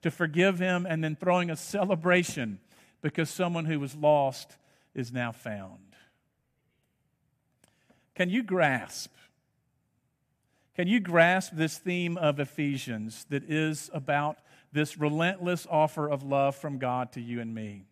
to forgive him and then throwing a celebration because someone who was lost is now found can you grasp can you grasp this theme of ephesians that is about this relentless offer of love from god to you and me